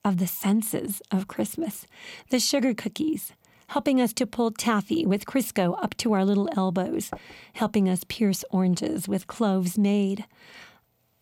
of the senses of Christmas, the sugar cookies. Helping us to pull taffy with Crisco up to our little elbows, helping us pierce oranges with cloves made.